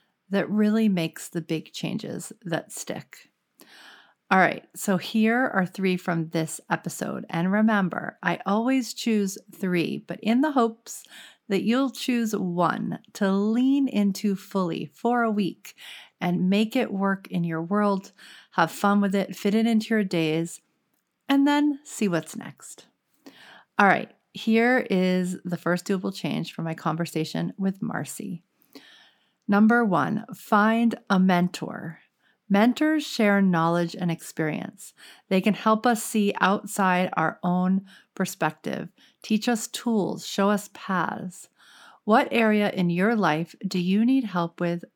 that really makes the big changes that stick. All right, so here are three from this episode. And remember, I always choose three, but in the hopes. That you'll choose one to lean into fully for a week and make it work in your world, have fun with it, fit it into your days, and then see what's next. All right, here is the first doable change from my conversation with Marcy. Number one, find a mentor. Mentors share knowledge and experience. They can help us see outside our own perspective, teach us tools, show us paths. What area in your life do you need help with